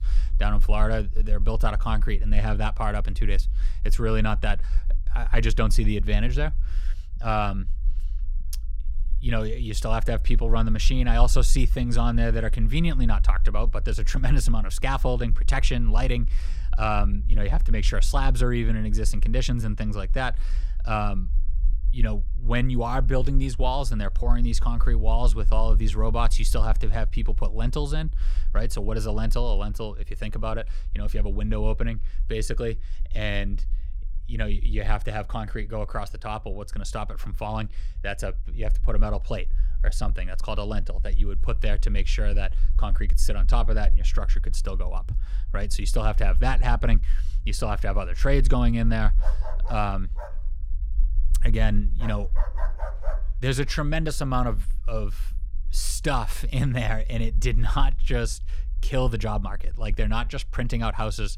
down in Florida, they're built out of concrete and they have that part up in two days. It's really not that, I just don't see the advantage there. Um, you know, you still have to have people run the machine. I also see things on there that are conveniently not talked about, but there's a tremendous amount of scaffolding, protection, lighting. Um, you know, you have to make sure slabs are even in existing conditions and things like that. Um, you know, when you are building these walls and they're pouring these concrete walls with all of these robots, you still have to have people put lentils in, right? So, what is a lentil? A lentil, if you think about it, you know, if you have a window opening, basically, and, you know, you have to have concrete go across the top. Well, what's going to stop it from falling? That's a, you have to put a metal plate or something that's called a lentil that you would put there to make sure that concrete could sit on top of that and your structure could still go up, right? So, you still have to have that happening. You still have to have other trades going in there. Um, Again, you know, there's a tremendous amount of of stuff in there, and it did not just kill the job market. Like they're not just printing out houses